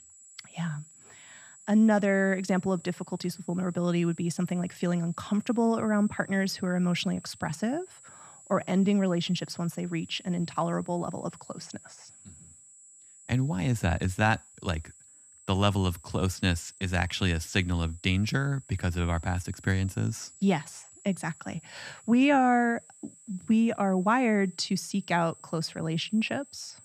Yeah. Another example of difficulties with vulnerability would be something like feeling uncomfortable around partners who are emotionally expressive or ending relationships once they reach an intolerable level of closeness. Mm-hmm. And why is that? Is that like the level of closeness is actually a signal of danger because of our past experiences? Yes exactly we are we are wired to seek out close relationships